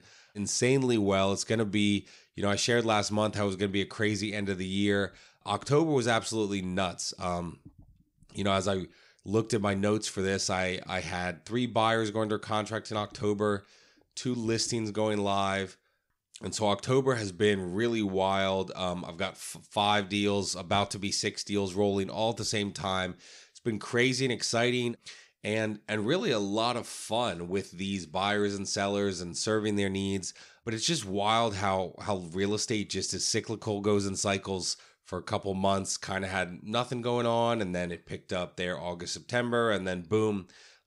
insanely well it's going to be you know i shared last month how it was going to be a crazy end of the year october was absolutely nuts um, you know as i looked at my notes for this i i had three buyers going under contract in october two listings going live and so October has been really wild. Um, I've got f- five deals about to be six deals rolling all at the same time. It's been crazy and exciting and and really a lot of fun with these buyers and sellers and serving their needs. But it's just wild how how real estate just as cyclical goes in cycles for a couple months kind of had nothing going on and then it picked up there August, September and then boom